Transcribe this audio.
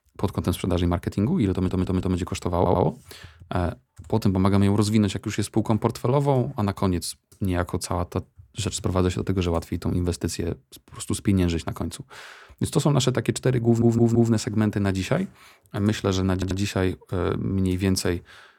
pod kątem sprzedaży i marketingu, ile to będzie kosztowało. Potem pomagamy ją rozwinąć, jak już jest spółką portfelową, a na koniec niejako cała ta. Rzecz sprowadza się do tego, że łatwiej tą inwestycję po prostu spieniężyć na końcu. Więc to są nasze takie cztery główne segmenty na dzisiaj. Myślę, że na dzisiaj mniej więcej